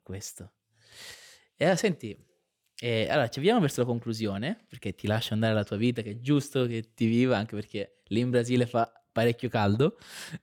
questo. E allora senti, eh, allora ci avviamo verso la conclusione, perché ti lascio andare alla tua vita, che è giusto che ti viva anche perché lì in Brasile fa parecchio caldo.